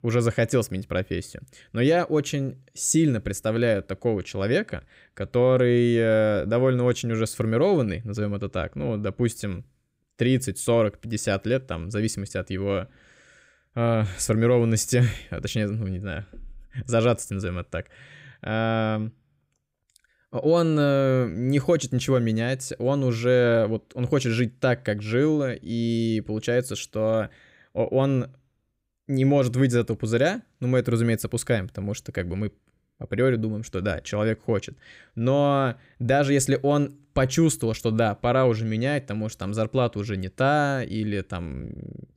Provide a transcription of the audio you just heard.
уже захотел сменить профессию. Но я очень сильно представляю такого человека, который uh, довольно-очень уже сформированный, назовем это так, ну, допустим, 30, 40, 50 лет, там, в зависимости от его uh, сформированности, а точнее, ну, не знаю, зажатости назовем это так. Uh, он uh, не хочет ничего менять, он уже, вот он хочет жить так, как жил, и получается, что он не может выйти из этого пузыря, но мы это, разумеется, опускаем, потому что, как бы, мы априори думаем, что, да, человек хочет, но даже если он почувствовал, что, да, пора уже менять, потому что, там, зарплата уже не та, или, там,